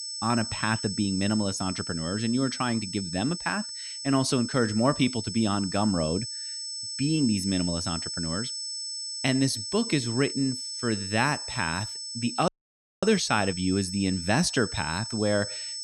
on a path of being minimalist entrepreneurs. And you were trying to give them a path and also encourage more people to be on Gumroad, being these minimalist entrepreneurs and this book is written for that path the other side of you is the investor path where